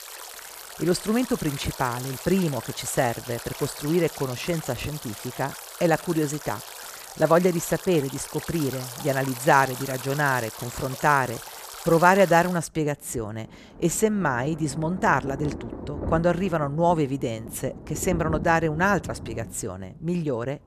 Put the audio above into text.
E lo strumento principale, il primo che ci serve per costruire conoscenza scientifica è la curiosità, la voglia di sapere, di scoprire, di analizzare, di ragionare, confrontare, provare a dare una spiegazione e semmai di smontarla del tutto quando arrivano nuove evidenze che sembrano dare un'altra spiegazione, migliore